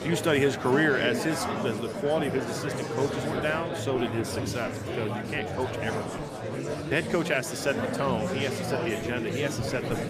you study his career as his as the quality of his assistant coaches went down so did his success because you can't coach everybody the head coach has to set the tone. He has to set the agenda. He has to set the